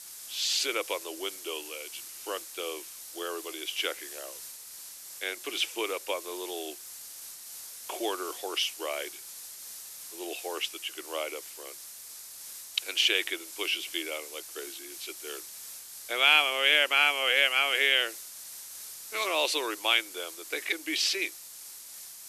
sit up on the window ledge in front of where everybody is checking out. And put his foot up on the little quarter horse ride, the little horse that you can ride up front, and shake it and push his feet out of it like crazy, and sit there. And hey, mom over here, mom over here, mom over here. You want know, also remind them that they can be seen.